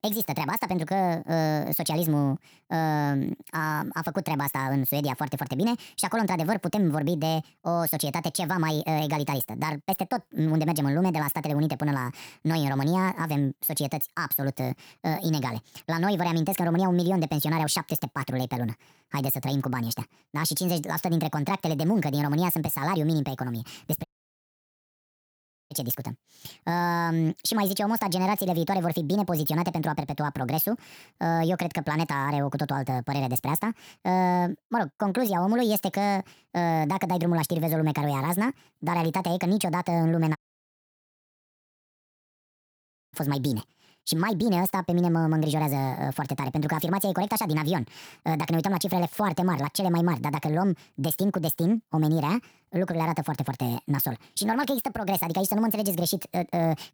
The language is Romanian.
Există treaba asta pentru că uh, socialismul uh, a, a făcut treaba asta în Suedia foarte, foarte bine și acolo, într-adevăr, putem vorbi de o societate ceva mai egalitaristă. Dar peste tot unde mergem în lume, de la Statele Unite până la noi în România, avem societăți absolut inegale. La noi vă reamintesc că în România un milion de pensionari au 704 lei pe lună. Haideți să trăim cu banii ăștia. Da? Și 50% dintre contractele de muncă din România sunt pe salariu minim pe economie. Despre ce discutăm? Uh, și mai zice omul ăsta generațiile viitoare vor fi bine poziționate pentru a perpetua progresul. Uh, eu cred că planeta are o cu totul altă părere despre asta. Uh, mă rog, concluzia omului este că uh, dacă dai drumul la știri, vezi o lume care o ia razna, dar realitatea e că niciodată în lume n-a fost mai bine. Și mai bine asta pe mine m- mă îngrijorează uh, foarte tare, pentru că afirmația e corectă, așa, din avion. Dacă ne uităm la cifrele foarte mari, la cele mai mari, dar dacă luăm destin cu destin omenirea, lucrurile arată foarte, foarte nasol. Și normal că există progres, adică aici să nu mă înțelegeți greșit